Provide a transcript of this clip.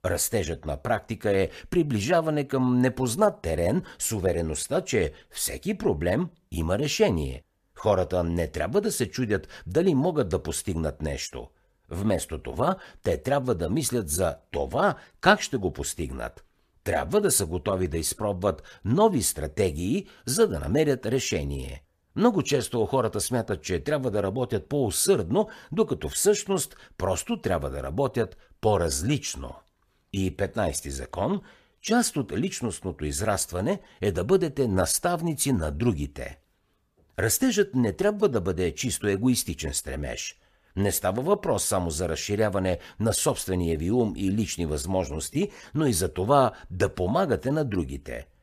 Растежът на практика е приближаване към непознат терен с увереността, че всеки проблем има решение. Хората не трябва да се чудят дали могат да постигнат нещо. Вместо това, те трябва да мислят за това как ще го постигнат. Трябва да са готови да изпробват нови стратегии, за да намерят решение. Много често хората смятат, че трябва да работят по-усърдно, докато всъщност просто трябва да работят по-различно. И 15. Закон: Част от личностното израстване е да бъдете наставници на другите. Растежът не трябва да бъде чисто егоистичен стремеж. Не става въпрос само за разширяване на собствения ви ум и лични възможности, но и за това да помагате на другите.